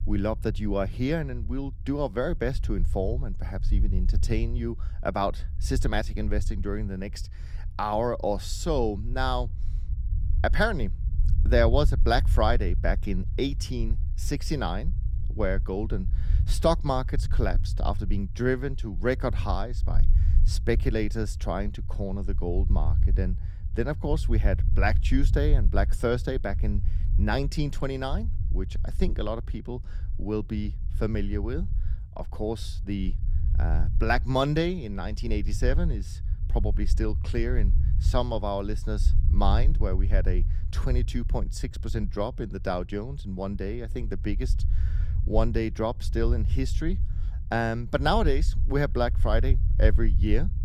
we love that you are here and, and we'll do our very best to inform and perhaps even entertain you about systematic investing during the next hour or so now apparently there was a black friday back in 1869 where golden stock markets collapsed after being driven to record highs by speculators trying to corner the gold market and then of course we had Black Tuesday and Black Thursday back in 1929, which I think a lot of people will be familiar with. Of course, the uh, Black Monday in 1987 is probably still clear in some of our listeners' mind, where we had a 22.6% drop in the Dow Jones in one day. I think the biggest one-day drop still in history. Um, but nowadays we have Black Friday every year.